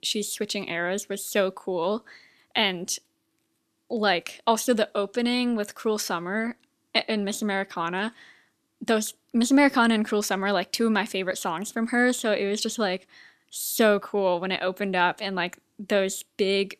she's switching eras was so cool and like also the opening with cruel summer and, and miss americana those miss americana and cruel summer like two of my favorite songs from her so it was just like so cool when it opened up and like those big